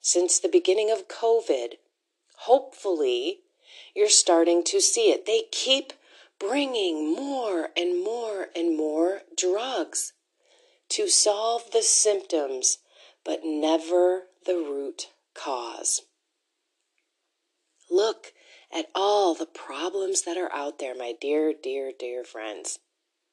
since the beginning of COVID, hopefully. You're starting to see it. They keep bringing more and more and more drugs to solve the symptoms, but never the root cause. Look at all the problems that are out there, my dear, dear, dear friends.